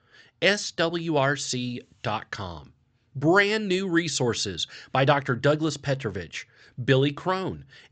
swrc.com. Brand new resources by Dr. Douglas Petrovich, Billy Crone,